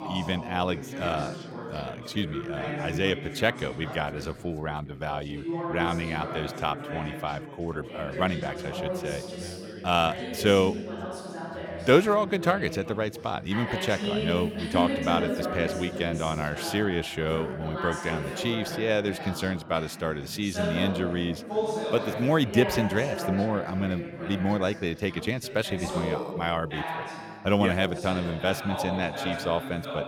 even Alex, uh, uh, excuse me, uh, Isaiah Pacheco, we've got as a full round of value rounding out those top 25 quarter or running backs, I should say. Uh, so those are all good targets at the right spot. Even Pacheco. I know we talked about it this past weekend on our serious show when we broke down the chiefs. Yeah, there's concerns about his start of the season, the injuries, but the more he dips in drafts, the more I'm going to be more likely to take a chance, especially if he's my, my RB three. I don't want yeah. to have a ton of investments in that Chiefs offense, but